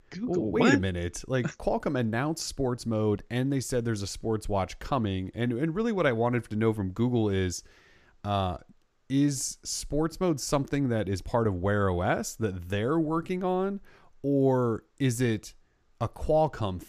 Google, well, wait what? a minute. Like Qualcomm announced Sports Mode and they said there's a sports watch coming. And and really what I wanted to know from Google is uh is Sports Mode something that is part of Wear OS that they're working on or is it a Qualcomm